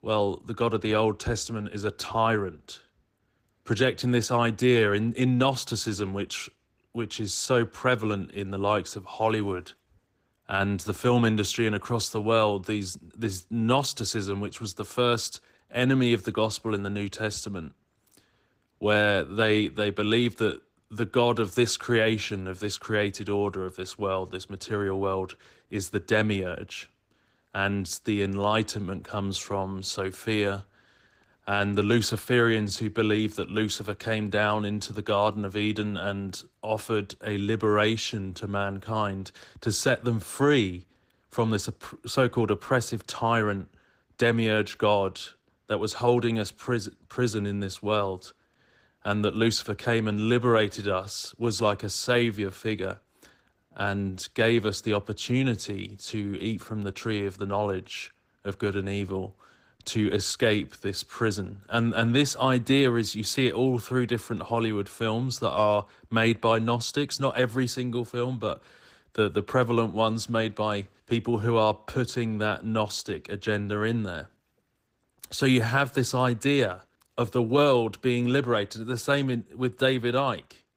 well the god of the Old Testament is a tyrant projecting this idea in, in Gnosticism which which is so prevalent in the likes of Hollywood and the film industry and across the world, these, this Gnosticism, which was the first enemy of the gospel in the New Testament, where they, they believe that the God of this creation, of this created order, of this world, this material world, is the demiurge. And the enlightenment comes from Sophia. And the Luciferians who believe that Lucifer came down into the Garden of Eden and offered a liberation to mankind to set them free from this so called oppressive tyrant, demiurge God that was holding us pris- prison in this world, and that Lucifer came and liberated us was like a savior figure and gave us the opportunity to eat from the tree of the knowledge of good and evil. To escape this prison. And and this idea is, you see it all through different Hollywood films that are made by Gnostics, not every single film, but the, the prevalent ones made by people who are putting that Gnostic agenda in there. So you have this idea of the world being liberated. The same in, with David Icke,